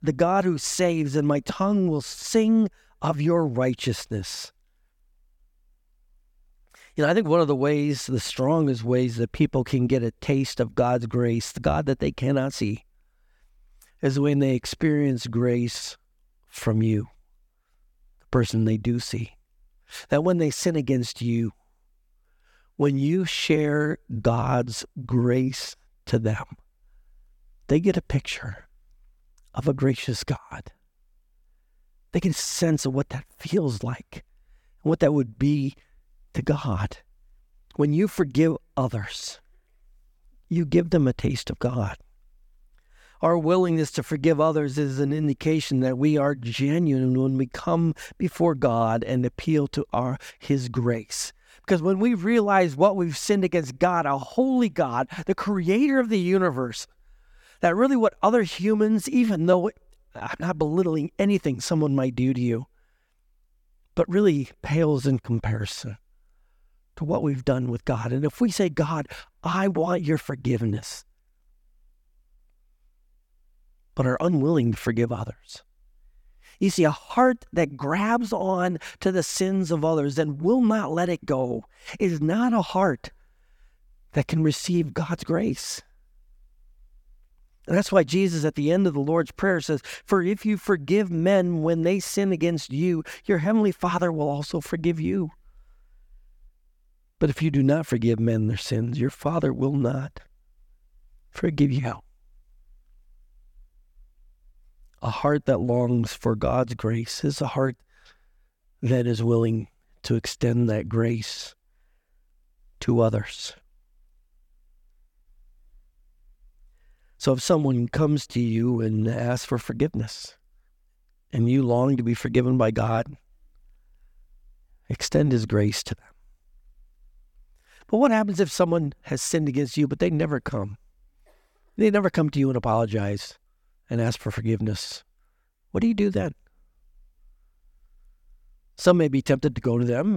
the God who saves and my tongue will sing of your righteousness. You know, I think one of the ways, the strongest ways that people can get a taste of God's grace, the God that they cannot see, is when they experience grace from you, the person they do see. That when they sin against you, when you share God's grace to them, they get a picture of a gracious God. They can sense what that feels like, what that would be to god, when you forgive others, you give them a taste of god. our willingness to forgive others is an indication that we are genuine when we come before god and appeal to our, his grace. because when we realize what we've sinned against god, a holy god, the creator of the universe, that really what other humans, even though it, i'm not belittling anything someone might do to you, but really pales in comparison, to what we've done with God. And if we say, God, I want your forgiveness, but are unwilling to forgive others. You see, a heart that grabs on to the sins of others and will not let it go is not a heart that can receive God's grace. And that's why Jesus at the end of the Lord's Prayer says, For if you forgive men when they sin against you, your heavenly Father will also forgive you. But if you do not forgive men their sins, your Father will not forgive you. A heart that longs for God's grace is a heart that is willing to extend that grace to others. So if someone comes to you and asks for forgiveness and you long to be forgiven by God, extend his grace to them. But what happens if someone has sinned against you, but they never come? They never come to you and apologize and ask for forgiveness. What do you do then? Some may be tempted to go to them